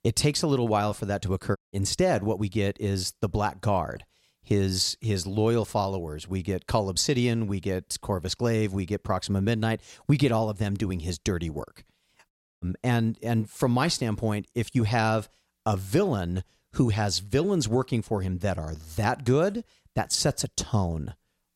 It takes a little while for that to occur. Instead, what we get is the black guard, his his loyal followers. We get Call Obsidian, we get Corvus Glaive, we get Proxima Midnight. We get all of them doing his dirty work. Um, and and from my standpoint, if you have a villain who has villains working for him that are that good, that sets a tone